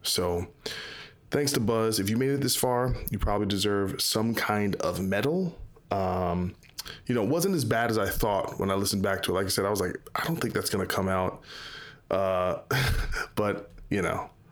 so thanks to buzz if you made it this far you probably deserve some kind of medal. Um, you know it wasn't as bad as i thought when i listened back to it like i said i was like i don't think that's gonna come out uh, but you know